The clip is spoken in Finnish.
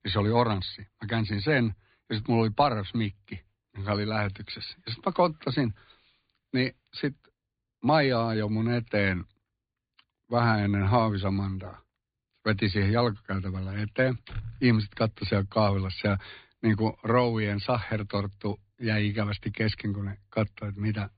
se oli oranssi. Mä käänsin sen ja sitten mulla oli paras mikki, joka oli lähetyksessä. Ja sitten mä kottasin niin sitten Maija jo mun eteen vähän ennen Haavisamandaa. Se veti siihen jalkakäytävällä eteen. Ihmiset katsoi siellä kaavillassa, ja niin kuin Jäi ikävästi kesken, kun katsoi, että mitä.